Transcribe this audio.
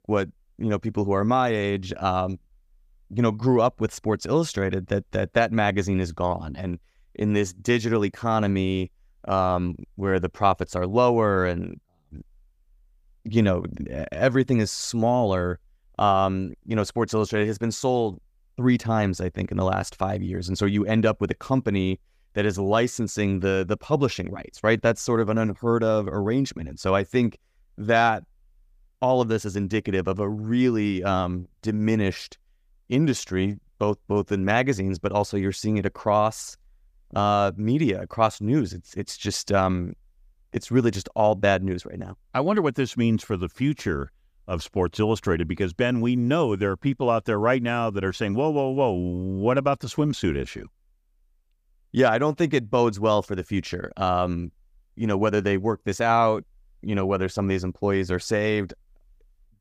what you know, people who are my age, um, you know, grew up with Sports Illustrated. That, that that magazine is gone, and in this digital economy um, where the profits are lower and you know everything is smaller, um, you know, Sports Illustrated has been sold three times, I think, in the last five years, and so you end up with a company. That is licensing the the publishing rights, right? That's sort of an unheard of arrangement, and so I think that all of this is indicative of a really um, diminished industry, both both in magazines, but also you're seeing it across uh, media, across news. it's, it's just um, it's really just all bad news right now. I wonder what this means for the future of Sports Illustrated, because Ben, we know there are people out there right now that are saying, whoa, whoa, whoa, what about the swimsuit issue? Yeah, I don't think it bodes well for the future. Um, you know, whether they work this out, you know, whether some of these employees are saved,